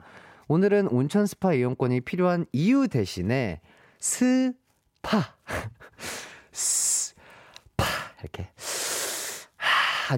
오늘은 온천 스파 이용권이 필요한 이유 대신에 스파, 스파 이렇게 하